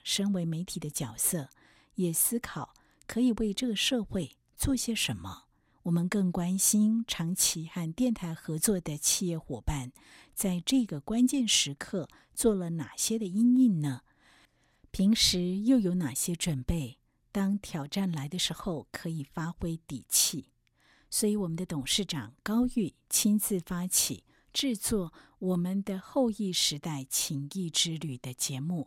身为媒体的角色，也思考可以为这个社会做些什么。我们更关心长期和电台合作的企业伙伴，在这个关键时刻做了哪些的因应影呢？平时又有哪些准备，当挑战来的时候可以发挥底气？所以我们的董事长高玉亲自发起。制作我们的后疫时代情谊之旅的节目